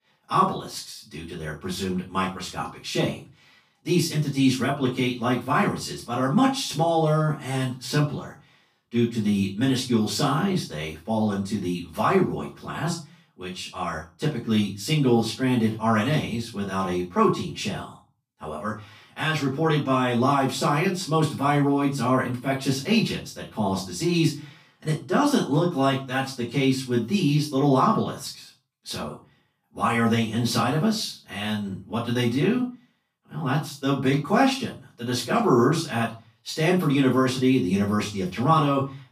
obelisks due to their presumed microscopic shape. These entities replicate like viruses, but are much smaller and simpler. Due to the minuscule size, they fall into the viroid class, which are typically single stranded RNAs without a protein shell. However, as reported by Live Science, most viroids are infectious agents that cause disease, and it doesn't look like that's the case with these little obelisks. So, why are they inside of us, and what do they do? Well, that's the big question. The discoverers at Stanford University, the University of Toronto,